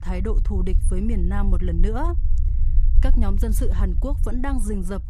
thái độ thù địch với miền Nam một lần nữa. Các nhóm dân sự Hàn Quốc vẫn đang rình rập